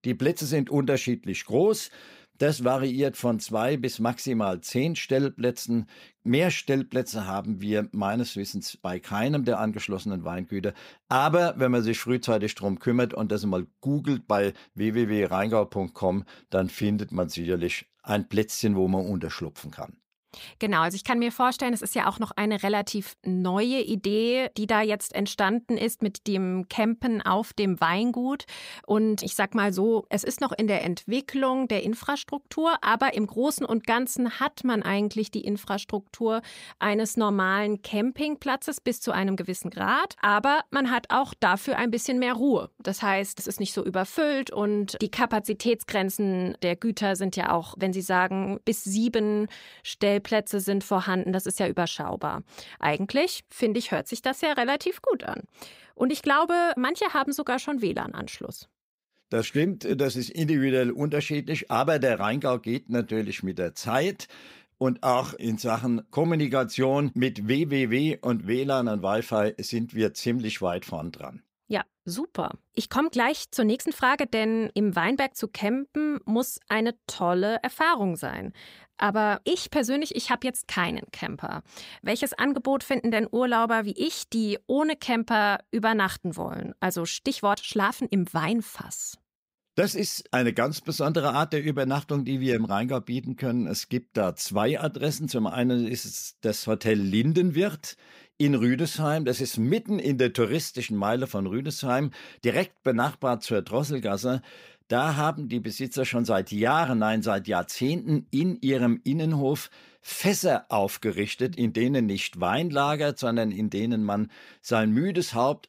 Die Plätze sind unterschiedlich groß. Das variiert von zwei bis maximal zehn Stellplätzen. Mehr Stellplätze haben wir meines Wissens bei keinem der angeschlossenen Weingüter. Aber wenn man sich frühzeitig drum kümmert und das mal googelt bei www.reingau.com, dann findet man sicherlich ein Plätzchen, wo man unterschlupfen kann. Genau, also ich kann mir vorstellen, es ist ja auch noch eine relativ neue Idee, die da jetzt entstanden ist mit dem Campen auf dem Weingut. Und ich sag mal so, es ist noch in der Entwicklung der Infrastruktur, aber im Großen und Ganzen hat man eigentlich die Infrastruktur eines normalen Campingplatzes bis zu einem gewissen Grad. Aber man hat auch dafür ein bisschen mehr Ruhe. Das heißt, es ist nicht so überfüllt und die Kapazitätsgrenzen der Güter sind ja auch, wenn Sie sagen, bis sieben Stellplätze sind vorhanden, das ist ja überschaubar. Eigentlich, finde ich, hört sich das ja relativ gut an. Und ich glaube, manche haben sogar schon WLAN-Anschluss. Das stimmt, das ist individuell unterschiedlich, aber der Rheingau geht natürlich mit der Zeit und auch in Sachen Kommunikation mit WWW und WLAN und Wi-Fi sind wir ziemlich weit vorn dran. Super. Ich komme gleich zur nächsten Frage, denn im Weinberg zu campen muss eine tolle Erfahrung sein. Aber ich persönlich, ich habe jetzt keinen Camper. Welches Angebot finden denn Urlauber wie ich, die ohne Camper übernachten wollen? Also Stichwort schlafen im Weinfass. Das ist eine ganz besondere Art der Übernachtung, die wir im Rheingau bieten können. Es gibt da zwei Adressen, zum einen ist es das Hotel Lindenwirt. In Rüdesheim, das ist mitten in der touristischen Meile von Rüdesheim, direkt benachbart zur Drosselgasse. Da haben die Besitzer schon seit Jahren, nein, seit Jahrzehnten in ihrem Innenhof Fässer aufgerichtet, in denen nicht Wein lagert, sondern in denen man sein müdes Haupt